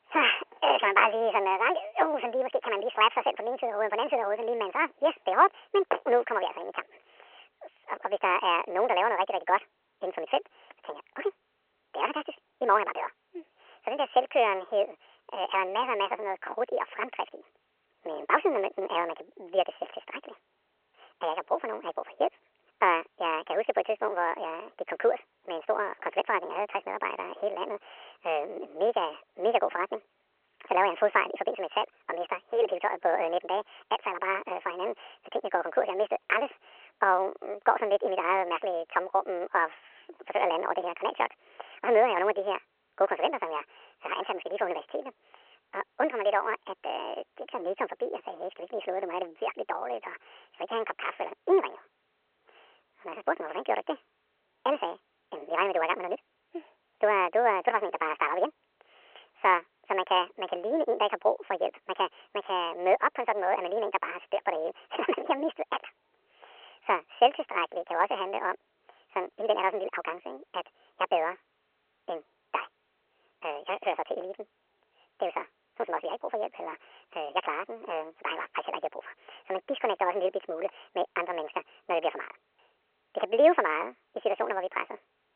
så skal man bare lige sådan. Ranke. Uh, lige måske kan man lige slappe sig selv på den ene side af hovedet, på den anden side af hovedet den lige. man så, Yes, det er hårdt, men pum, nu kommer vi altså ind i kampen. Og hvis der er nogen, der laver noget rigtig, rigtig godt inden for mit felt, så tænker jeg, okay, det er da fantastisk. I morgen er jeg bare bedre. Mm. Så den der selvkørenhed er der en masse og en masse af sådan noget krudt i og fremdrift i. Men bagsiden af mønten er jo, at man kan virke selv tilstrækkelig. At jeg ikke har brug for nogen, at jeg ikke brug for hjælp. Og jeg kan huske på et tidspunkt, hvor jeg gik konkurs med en stor konsulentforretning. Jeg havde 60 medarbejdere i hele landet. Mega, mega god forretning. Så laver jeg en fodfejl i forbindelse med et salg og mister hele pivotret på 19 dage. Alt falder bare øh, fra hinanden. Tingene går konkurs. Jeg har mistet alles. Og går sådan lidt i mit eget mærkelige tomrum og f- forsøger at lande over det her granatschok. Og så møder jeg jo nogle af de her gode konsulenter, som jeg har ansat måske lige fra universitetet. Og undrer mig lidt over, at. Øh, de ikke sådan lige kom forbi og sagde, hey, skal vi ikke lige slå det? Du må have det virkelig dårligt, og skal vi ikke have en kop kaffe eller sådan? Ingen ringede. Og når jeg så spurgte dem, hvorfor fanden gjorde du ikke det? Alle sagde, jamen, vi regnede med, at du var i gang med noget nyt. Du er du, er, du er bare sådan en, der bare starter op igen. Så, så man, kan, man kan ligne en, der ikke har brug for hjælp. Man kan, man kan møde op på en sådan måde, at man lige er en der bare har styr på det hele, selvom man lige har mistet alt. Så selvtilstrækkelig kan jo også handle om, sådan, inden i den er der også en lille arrogance, ikke? at jeg er bedre end dig. Jeg hører så til eliten. Det er jo så sådan som også, at vi har ikke brug for hjælp, eller jeg klarer den, så dig har jeg faktisk heller ikke brug for. Så man disconnecter også en lille bit smule med andre mennesker, når det bliver for meget. Det kan blive for meget i situationer, hvor vi er presset.